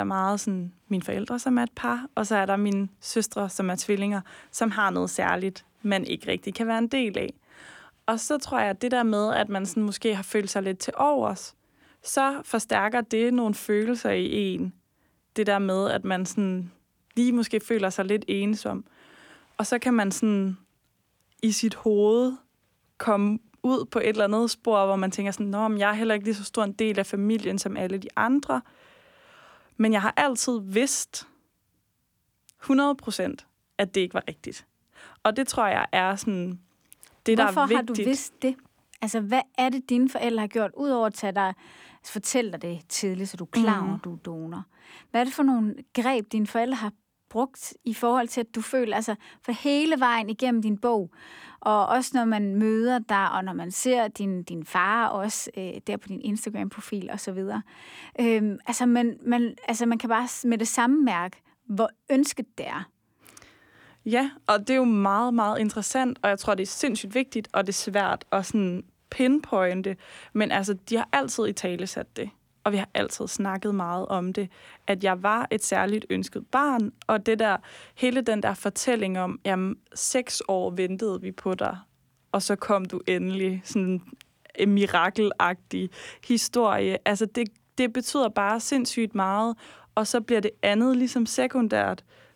meget sådan, mine forældre, som er et par, og så er der mine søstre, som er tvillinger, som har noget særligt, man ikke rigtig kan være en del af. Og så tror jeg, at det der med, at man sådan måske har følt sig lidt til overs, så forstærker det nogle følelser i en. Det der med, at man sådan lige måske føler sig lidt ensom. Og så kan man sådan i sit hoved komme ud på et eller andet spor, hvor man tænker sådan, at jeg er heller ikke lige så stor en del af familien som alle de andre. Men jeg har altid vidst 100 procent, at det ikke var rigtigt. Og det tror jeg er sådan det, der Hvorfor er har du vidst det? Altså, hvad er det, dine forældre har gjort? Udover over at fortælle dig at det tidligt, så du klarer, mm. du doner? Hvad er det for nogle greb, dine forældre har brugt i forhold til, at du føler? Altså, for hele vejen igennem din bog, og også når man møder dig, og når man ser din, din far også øh, der på din Instagram-profil osv. Øh, altså, man, man, altså, man kan bare med det samme mærke, hvor ønsket det er. Ja, og det er jo meget, meget interessant, og jeg tror, det er sindssygt vigtigt, og det er svært at sådan pinpointe, men altså, de har altid i tale sat det, og vi har altid snakket meget om det, at jeg var et særligt ønsket barn, og det der, hele den der fortælling om, jamen, seks år ventede vi på dig, og så kom du endelig, sådan en mirakelagtig historie, altså, det, det betyder bare sindssygt meget, og så bliver det andet ligesom sekundært,